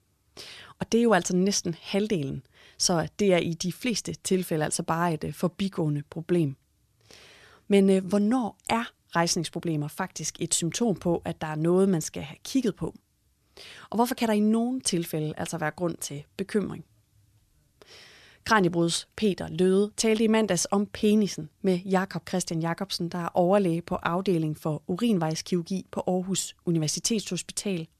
Og det er jo altså næsten halvdelen, så det er i de fleste tilfælde altså bare et uh, forbigående problem. Men uh, hvornår er rejsningsproblemer faktisk et symptom på at der er noget man skal have kigget på? Og hvorfor kan der i nogle tilfælde altså være grund til bekymring? Kranjebruds Peter Løde talte i mandags om penisen med Jakob Christian Jakobsen, der er overlæge på afdelingen for urinvejskirurgi på Aarhus Universitetshospital